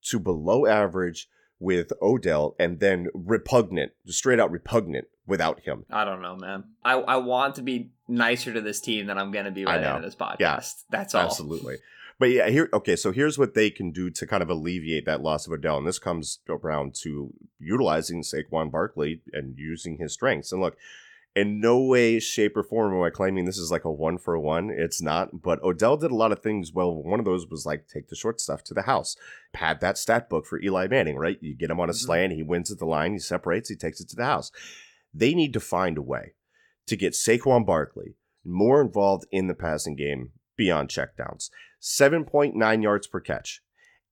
to below average with Odell and then repugnant, straight out repugnant without him. I don't know, man. I, I want to be nicer to this team than I'm going to be right now in this podcast. Yeah, That's all. Absolutely. But yeah, here. okay, so here's what they can do to kind of alleviate that loss of Odell. And this comes around to utilizing Saquon Barkley and using his strengths. And look, in no way, shape, or form, am I claiming this is like a one for one? It's not. But Odell did a lot of things. Well, one of those was like take the short stuff to the house, pad that stat book for Eli Manning, right? You get him on a slant, he wins at the line, he separates, he takes it to the house. They need to find a way to get Saquon Barkley more involved in the passing game beyond checkdowns. 7.9 yards per catch,